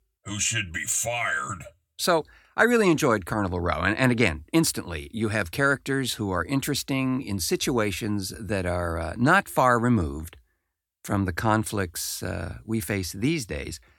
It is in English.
who should be fired. so i really enjoyed carnival row and, and again instantly you have characters who are interesting in situations that are uh, not far removed from the conflicts uh, we face these days.